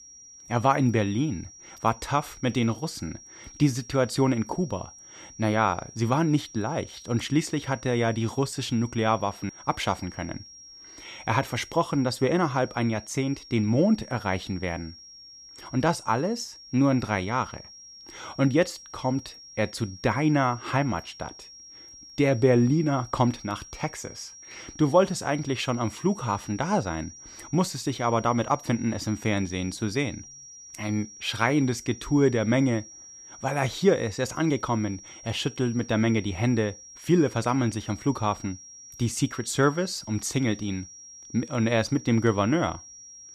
Er war in Berlin, war tough mit den Russen. Die Situation in Kuba. Naja, sie waren nicht leicht. Und schließlich hat er ja die russischen Nuklearwaffen abschaffen können. Er hat versprochen, dass wir innerhalb ein Jahrzehnt den Mond erreichen werden. Und das alles nur in drei Jahre. Und jetzt kommt er zu deiner Heimatstadt. Der Berliner kommt nach Texas. Du wolltest eigentlich schon am Flughafen da sein, musstest dich aber damit abfinden, es im Fernsehen zu sehen. Ein schreiendes Getue der Menge, weil er hier ist, er ist angekommen. Er schüttelt mit der Menge die Hände, viele versammeln sich am Flughafen, die Secret Service umzingelt ihn, und er ist mit dem Gouverneur.